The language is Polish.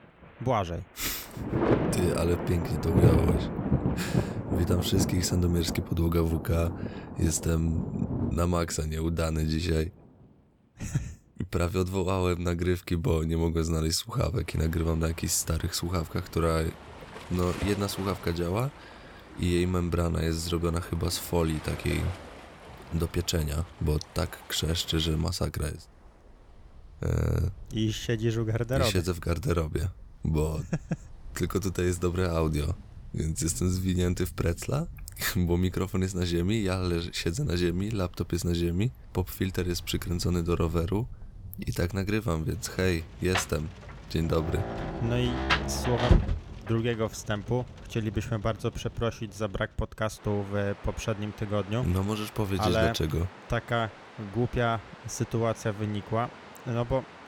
Błażej. Ty, ale pięknie to ująłeś. witam wszystkich, Sandomierski Podłoga WK, jestem na maksa nieudany dzisiaj. Prawie odwołałem nagrywki, bo nie mogę znaleźć słuchawek i nagrywam na jakichś starych słuchawkach, która. No jedna słuchawka działa, i jej membrana jest zrobiona chyba z folii takiej do pieczenia, bo tak krzeszczy, że masakra jest. Eee... I siedzisz u garderobie. I siedzę w garderobie, bo tylko tutaj jest dobre audio. więc jestem zwinięty w Precla. Bo mikrofon jest na ziemi. Ja leż... siedzę na ziemi, laptop jest na ziemi. Pop filter jest przykręcony do roweru. I tak nagrywam, więc hej, jestem. Dzień dobry. No i słowem drugiego wstępu chcielibyśmy bardzo przeprosić za brak podcastu w poprzednim tygodniu. No możesz powiedzieć ale dlaczego. Taka głupia sytuacja wynikła. No bo